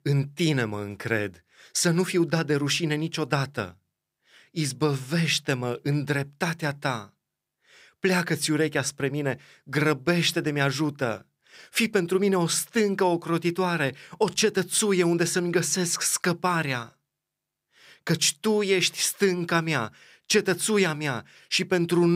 în Tine mă încred să nu fiu dat de rușine niciodată. Izbăvește-mă în dreptatea Ta. Pleacă-ți urechea spre mine, grăbește de mi-ajută. Fi pentru mine o stâncă ocrotitoare, o cetățuie unde să-mi găsesc scăparea căci tu ești stânca mea, cetățuia mea și pentru